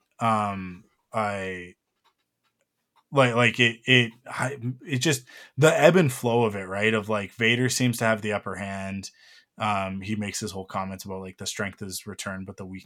Um I like like it it it just the ebb and flow of it, right? Of like Vader seems to have the upper hand. Um he makes his whole comments about like the strength is returned but the